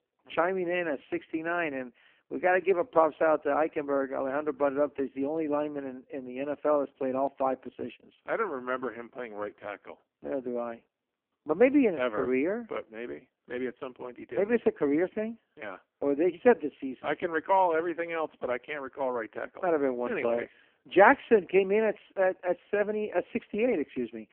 Chiming in at 69. And we got to give a props out to Eichenberg. Alejandro brought it up. there's the only lineman in, in the NFL that's played all five positions. I don't remember him playing right tackle. No, do I? But maybe in his Ever, career. But maybe. Maybe at some point he did. Maybe it's a career thing? Yeah. Or they, he said this season. I can recall everything else, but I can't recall right tackle. Might have been one place. Jackson came in at at, at 70, at 68, excuse me.